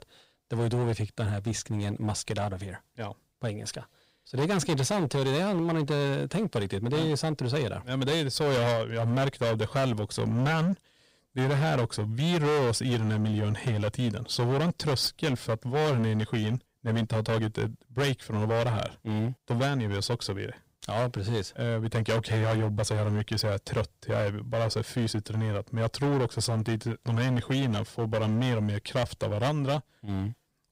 Det var ju då vi fick den här viskningen, Masked Out of here, ja. På engelska. Så det är ganska intressant teori, det har man inte tänkt på riktigt, men det ja. är ju sant det du säger där. Ja men det är så jag har, jag har märkt av det själv också, men det är ju det här också, vi rör oss i den här miljön hela tiden. Så våran tröskel för att vara den här energin, när vi inte har tagit ett break från att vara här, mm. då vänjer vi oss också vid det. Ja precis. Vi tänker okej okay, jag har jobbat så här mycket så jag är trött, jag är bara så här fysiskt tränad. Men jag tror också samtidigt, att de här energierna får bara mer och mer kraft av varandra.